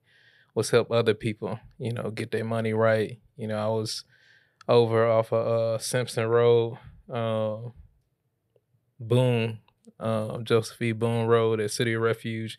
was help other people. You know, get their money right. You know, I was over off of uh, Simpson Road, uh, Boom, uh, Josephine Boom Road at City of Refuge,